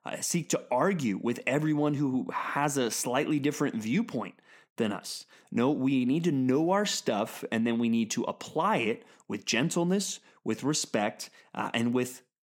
uh, seek to argue with everyone who has a slightly different viewpoint than us. No, we need to know our stuff and then we need to apply it with gentleness, with respect, uh, and with